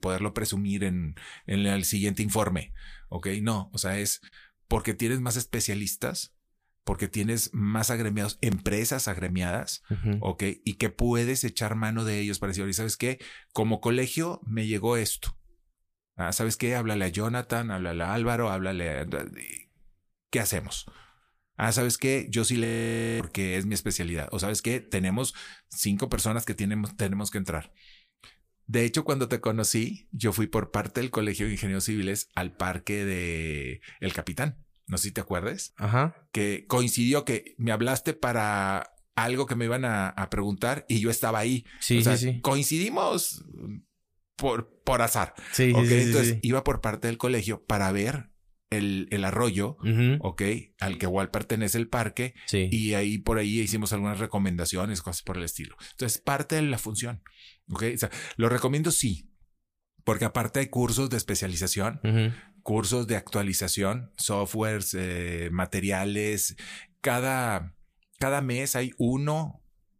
presumir en, en el siguiente informe. Okay. No. O sea, es porque tienes más especialistas, porque tienes más agremiados, empresas agremiadas. Uh-huh. Okay. Y que puedes echar mano de ellos. Parecido. Y sabes que como colegio me llegó esto. Ah, sabes que háblale a Jonathan, háblale a Álvaro, háblale a... ¿Qué hacemos? Ah, sabes que yo sí le porque es mi especialidad. O sabes que tenemos cinco personas que tenemos, tenemos que entrar. De hecho, cuando te conocí, yo fui por parte del colegio de ingenieros civiles al parque de el Capitán. No sé si te acuerdas. Ajá. Que coincidió que me hablaste para algo que me iban a, a preguntar y yo estaba ahí. Sí, o sea, sí, sí. Coincidimos por por azar. Sí, sí, okay, sí. Entonces sí. iba por parte del colegio para ver. El, el, arroyo. Uh-huh. Ok. Al que igual pertenece el parque. Sí. Y ahí por ahí hicimos algunas recomendaciones, cosas por el estilo. Entonces parte de la función. Ok. O sea, lo recomiendo sí, porque aparte hay cursos de especialización, uh-huh. cursos de actualización, softwares, eh, materiales. Cada, cada mes hay uno.